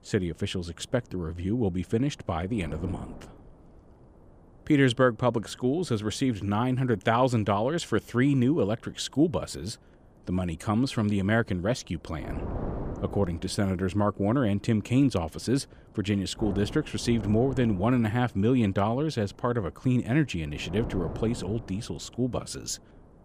city officials expect the review will be finished by the end of the month. petersburg public schools has received $900,000 for three new electric school buses. the money comes from the american rescue plan. according to senators mark warner and tim kaine's offices, virginia school districts received more than $1.5 million as part of a clean energy initiative to replace old diesel school buses.